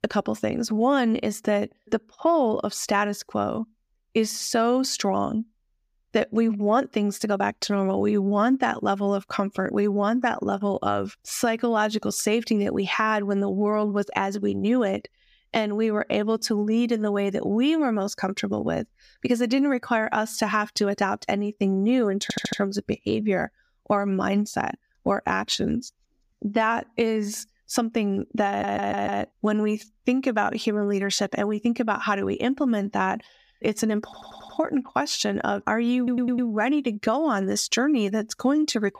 a couple things one is that the pull of status quo is so strong that we want things to go back to normal. We want that level of comfort. We want that level of psychological safety that we had when the world was as we knew it. And we were able to lead in the way that we were most comfortable with because it didn't require us to have to adopt anything new in terms of behavior or mindset or actions. That is something that when we think about human leadership and we think about how do we implement that it's an important question of are you ready to go on this journey that's going to